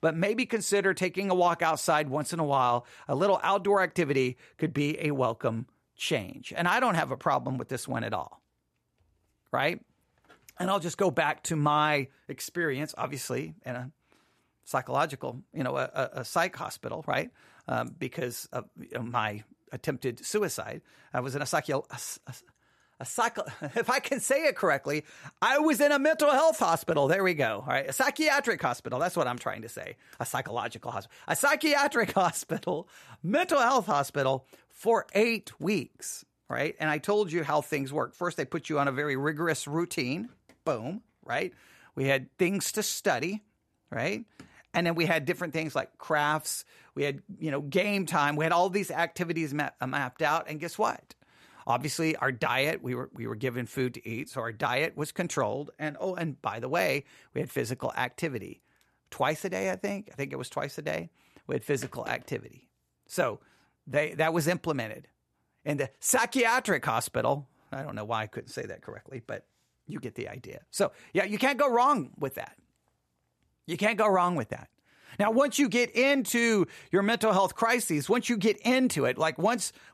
but maybe consider taking a walk outside once in a while. A little outdoor activity could be a welcome Change, and I don't have a problem with this one at all, right? And I'll just go back to my experience, obviously in a psychological, you know, a a psych hospital, right? Um, Because of my attempted suicide, I was in a psych. a psych- if i can say it correctly, i was in a mental health hospital. there we go. all right, a psychiatric hospital. that's what i'm trying to say. a psychological hospital. a psychiatric hospital. mental health hospital for eight weeks. right. and i told you how things work. first they put you on a very rigorous routine. boom. right. we had things to study. right. and then we had different things like crafts. we had, you know, game time. we had all these activities ma- mapped out. and guess what? Obviously our diet, we were, we were given food to eat, so our diet was controlled. and oh and by the way, we had physical activity. Twice a day, I think, I think it was twice a day, we had physical activity. So they, that was implemented. In the psychiatric hospital, I don't know why I couldn't say that correctly, but you get the idea. So yeah, you can't go wrong with that. You can't go wrong with that. Now, once you get into your mental health crises, once you get into it, like once